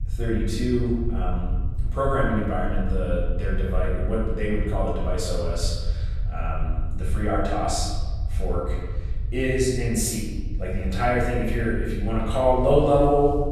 um, programming environment, the their device, what they would call the device OS, um, the free FreeRTOS fork, is in C. Like the entire thing. If you're, if you want to call low-level